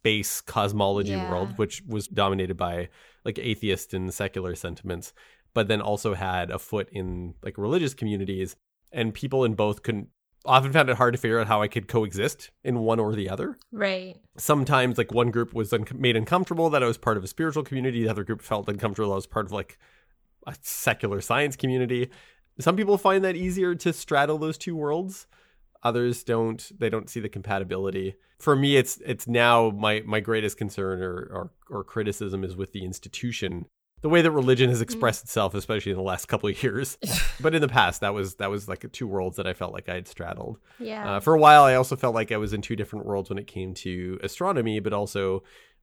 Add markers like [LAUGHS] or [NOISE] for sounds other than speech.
cosmology yeah. world which was dominated by like atheist and secular sentiments but then also had a foot in like religious communities and people in both could often found it hard to figure out how i could coexist in one or the other right sometimes like one group was un- made uncomfortable that i was part of a spiritual community the other group felt uncomfortable that i was part of like a secular science community some people find that easier to straddle those two worlds Others don't. They don't see the compatibility. For me, it's it's now my my greatest concern or or, or criticism is with the institution, the way that religion has expressed mm-hmm. itself, especially in the last couple of years. [LAUGHS] but in the past, that was that was like two worlds that I felt like I had straddled. Yeah. Uh, for a while, I also felt like I was in two different worlds when it came to astronomy, but also